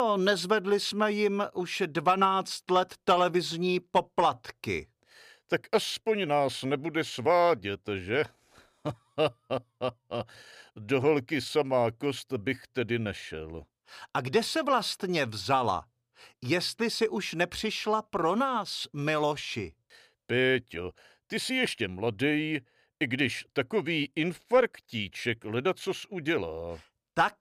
nezvedli jsme jim už 12 let televizní poplatky. Tak aspoň nás nebude svádět, že? Do holky samá kost bych tedy našel. A kde se vlastně vzala? Jestli si už nepřišla pro nás, Miloši? Péťo, ty jsi ještě mladý, i když takový infarktíček ledacos udělá.